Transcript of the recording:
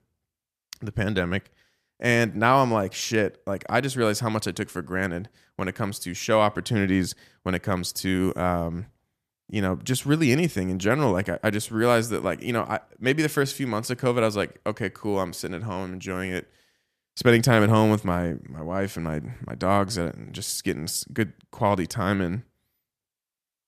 the pandemic and now i'm like shit like i just realized how much i took for granted when it comes to show opportunities when it comes to um, you know, just really anything in general. Like I, I just realized that, like you know, I maybe the first few months of COVID, I was like, okay, cool, I'm sitting at home, enjoying it, spending time at home with my, my wife and my my dogs, it and just getting good quality time. And